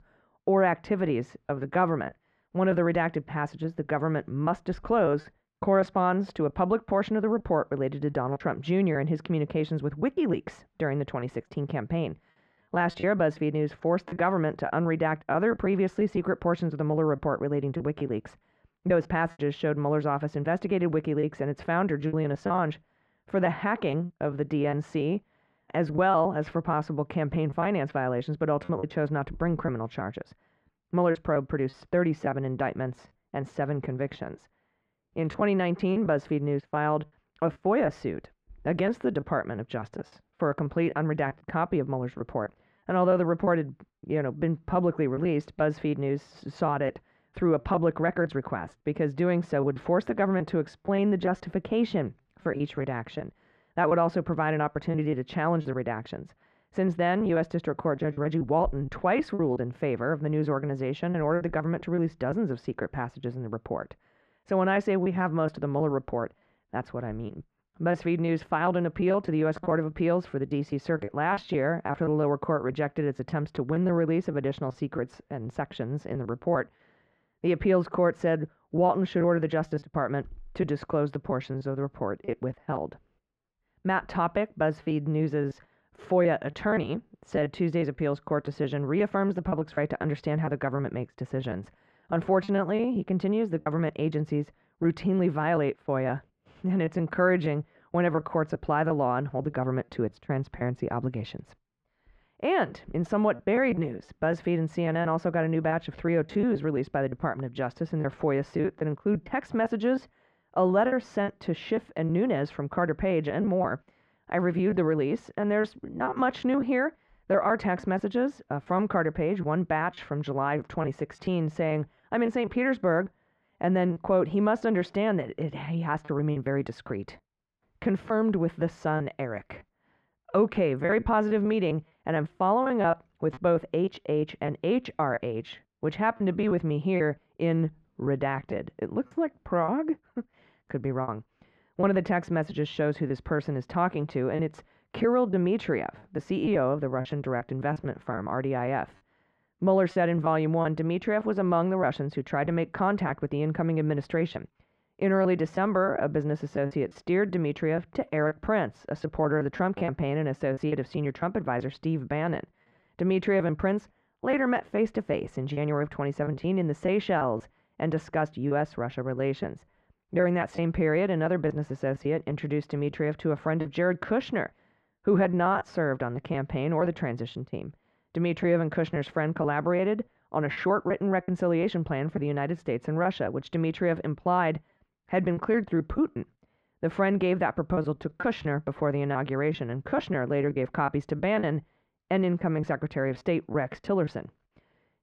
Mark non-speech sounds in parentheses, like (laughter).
or activities of the government. One of the redacted passages the government must disclose. Corresponds to a public portion of the report related to Donald Trump Jr. and his communications with WikiLeaks during the 2016 campaign. Last year, BuzzFeed News forced the government to unredact other previously secret portions of the Mueller report relating to WikiLeaks. Those passages showed Mueller's office investigated WikiLeaks and its founder, Julian Assange, for the hacking of the DNC, as well as for possible campaign finance violations, but ultimately chose not to bring criminal charges. Mueller's probe produced 37 indictments and seven convictions. In 2019, BuzzFeed News filed a FOIA suit against the Department of Justice for a complete unredacted copy of Mueller's report. And although the report had, you know, been publicly released, BuzzFeed News sought it through a public records request because doing so would force the government to explain the justification for each redaction. That would also provide an opportunity to challenge the redactions. Since then, U.S. District Court Judge Reggie Walton twice ruled in favor of the news organization and ordered the government to release dozens of secret passages in the report. So, when I say we have most of the Mueller report, that's what I mean. BuzzFeed News filed an appeal to the U.S. Court of Appeals for the D.C. Circuit last year after the lower court rejected its attempts to win the release of additional secrets and sections in the report. The appeals court said Walton should order the Justice Department to disclose the portions of the report it withheld. Matt Topic, BuzzFeed News' FOIA attorney, Said Tuesday's appeals court decision reaffirms the public's right to understand how the government makes decisions. Unfortunately, he continues, the government agencies routinely violate FOIA, and it's encouraging whenever courts apply the law and hold the government to its transparency obligations. And in somewhat buried news, BuzzFeed and CNN also got a new batch of 302s released by the Department of Justice in their FOIA suit that include text messages, a letter sent to Schiff and Nunes from Carter Page, and more. I reviewed the release, and there's not much new here. There are text messages uh, from Carter Page, one batch from July of 2016, saying, I'm in St. Petersburg, and then, quote, he must understand that it, he has to remain very discreet. Confirmed with the son, Eric. Okay, very positive meeting, and I'm following up with both HH and HRH, which happen to be with me here in Redacted. It looks like Prague? (laughs) Could be wrong. One of the text messages shows who this person is talking to, and it's Kirill Dmitriev, the CEO of the Russian direct investment firm, RDIF. Mueller said in Volume 1 Dmitriev was among the Russians who tried to make contact with the incoming administration. In early December, a business associate steered Dmitriev to Eric Prince, a supporter of the Trump campaign and associate of senior Trump advisor Steve Bannon. Dmitriev and Prince later met face to face in January of 2017 in the Seychelles and discussed U.S. Russia relations. During that same period, another business associate introduced Dmitriev to a friend of Jared Kushner, who had not served on the campaign or the transition team. Dmitriev and Kushner's friend collaborated on a short written reconciliation plan for the United States and Russia, which Dmitriev implied had been cleared through Putin. The friend gave that proposal to Kushner before the inauguration, and Kushner later gave copies to Bannon and incoming Secretary of State Rex Tillerson.